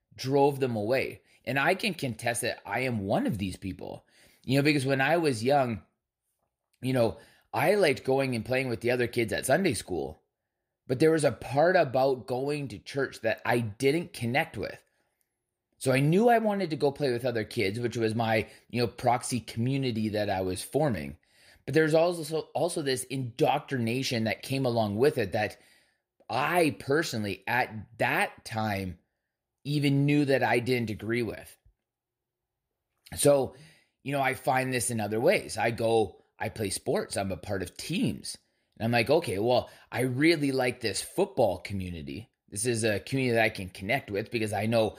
drove them away. And I can contest that I am one of these people, you know, because when I was young, you know, I liked going and playing with the other kids at Sunday school. But there was a part about going to church that I didn't connect with. So I knew I wanted to go play with other kids, which was my, you know, proxy community that I was forming. But there's also also this indoctrination that came along with it that I personally at that time even knew that I didn't agree with. So, you know, I find this in other ways. I go I play sports. I'm a part of teams. And I'm like, okay, well, I really like this football community. This is a community that I can connect with because I know